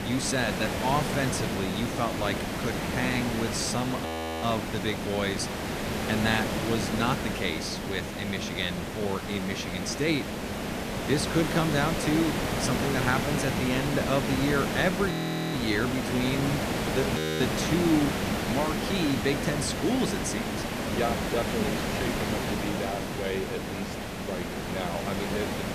you said that offensively you felt like could hang with some of the big boys, and that was not the case with a Michigan or a Michigan State. This could come down to something that happens at the end of the year every year between the, the two marquee Big Ten schools, it seems. Yeah, definitely it's shaping up to be that way at least right now. I mean, the, the